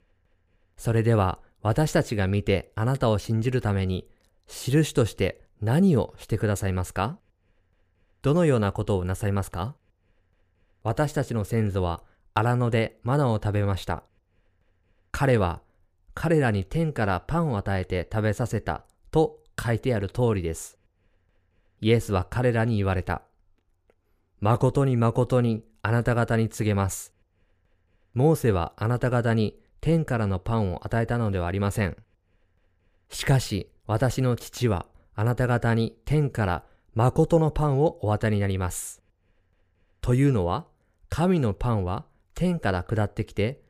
。それでは、私たちが見てあなたを信じるために、印として何をしてくださいますかどのようなことをなさいますか私たちの先祖は荒野でマナを食べました。彼は彼らに天からパンを与えて食べさせたと書いてある通りです。イエスは彼らに言われた。まことにまことにあなた方に告げます。モーセはあなた方に天からのパンを与えたのではありません。しかし、私の父は、あなた方に天から、まことのパンをお与えになります。というのは、神のパンは天から下ってきて